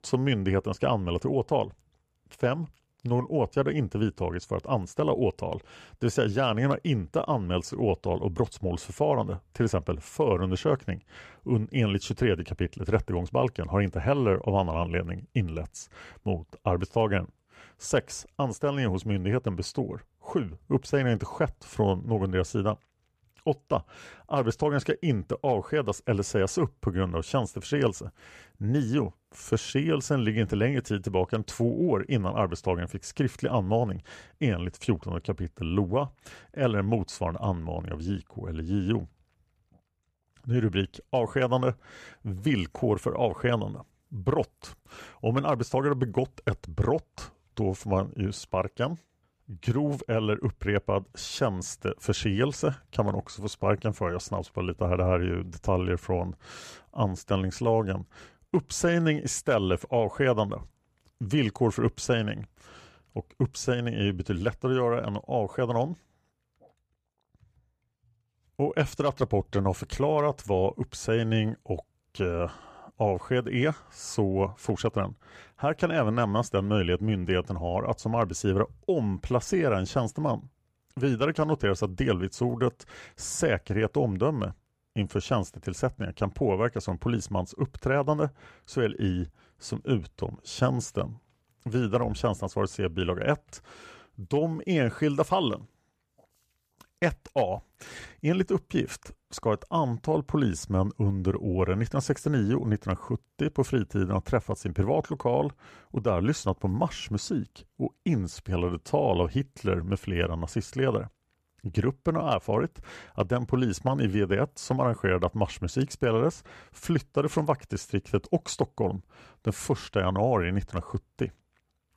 som myndigheten ska anmäla till åtal. 5. Någon åtgärd har inte vidtagits för att anställa åtal, det vill säga gärningen har inte anmälts i åtal och brottsmålsförfarande, till exempel förundersökning enligt 23 kapitlet rättegångsbalken har inte heller av annan anledning inlätts mot arbetstagaren. 6. Anställningen hos myndigheten består. 7. Uppsägning har inte skett från någon deras sida. 8. Arbetstagaren ska inte avskedas eller sägas upp på grund av tjänsteförseelse. 9. Förseelsen ligger inte längre tid tillbaka än två år innan arbetstagaren fick skriftlig anmaning enligt 14 kapitel LOA eller motsvarande anmaning av JK eller JO. Ny rubrik Avskedande Villkor för avskedande Brott Om en arbetstagare har begått ett brott, då får man ju sparken. Grov eller upprepad tjänsteförseelse kan man också få sparken för. Jag snabbsparar lite här. Det här är ju detaljer från anställningslagen. Uppsägning istället för avskedande. Villkor för uppsägning. Och Uppsägning är ju betydligt lättare att göra än att avskeda någon. Och efter att rapporten har förklarat vad uppsägning och eh, Avsked är så fortsätter den. Här kan även nämnas den möjlighet myndigheten har att som arbetsgivare omplacera en tjänsteman. Vidare kan noteras att delvitsordet Säkerhet och omdöme inför tjänstetillsättningar kan påverkas av en polismans uppträdande såväl i som utom tjänsten. Vidare om tjänstansvaret se bilaga 1 De enskilda fallen 1a Enligt uppgift ska ett antal polismän under åren 1969 och 1970 på fritiden ha träffat sin privatlokal och där lyssnat på marschmusik och inspelade tal av Hitler med flera nazistledare. Gruppen har erfarit att den polisman i VD1 som arrangerade att marschmusik spelades flyttade från vaktdistriktet och Stockholm den 1 januari 1970.